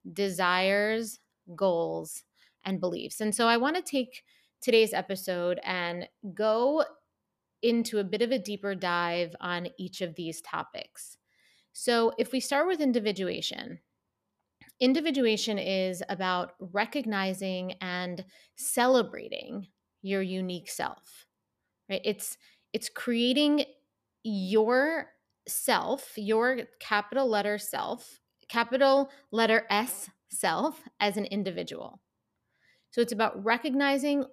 desires, goals, and beliefs. And so I want to take today's episode and go into a bit of a deeper dive on each of these topics. So if we start with individuation, individuation is about recognizing and celebrating your unique self, right? It's, it's creating your self, your capital letter self. Capital letter S self as an individual. So it's about recognizing